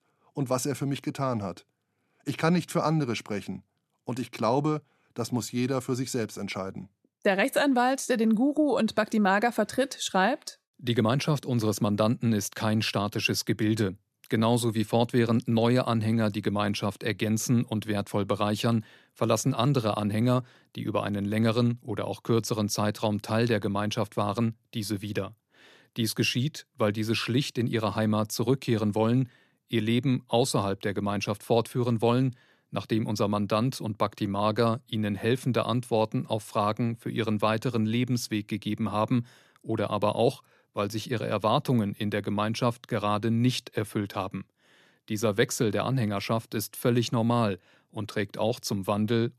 und was er für mich getan hat. Ich kann nicht für andere sprechen. Und ich glaube, das muss jeder für sich selbst entscheiden. Der Rechtsanwalt, der den Guru und maga vertritt, schreibt Die Gemeinschaft unseres Mandanten ist kein statisches Gebilde. Genauso wie fortwährend neue Anhänger die Gemeinschaft ergänzen und wertvoll bereichern, verlassen andere Anhänger, die über einen längeren oder auch kürzeren Zeitraum Teil der Gemeinschaft waren, diese wieder. Dies geschieht, weil diese schlicht in ihre Heimat zurückkehren wollen, ihr Leben außerhalb der Gemeinschaft fortführen wollen, Nachdem unser Mandant und Bhakti Marga ihnen helfende Antworten auf Fragen für ihren weiteren Lebensweg gegeben haben oder aber auch, weil sich ihre Erwartungen in der Gemeinschaft gerade nicht erfüllt haben. Dieser Wechsel der Anhängerschaft ist völlig normal und trägt auch zum Wandel